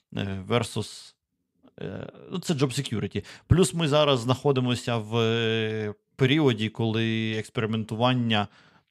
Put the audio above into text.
е- versus ну, е- це джоб секюріті. Плюс, ми зараз знаходимося в е- періоді, коли експериментування